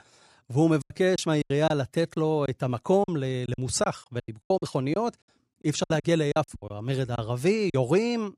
והוא מבקש מהעירייה לתת לו את המקום למוסך ולמכור מכוניות. אי אפשר להגיע ליפו, המרד הערבי, יורים,